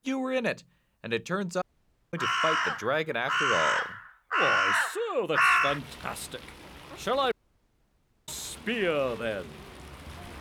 you were in it and it turns out going to fight the dragon after all why so that's fantastic. Shall I spear then?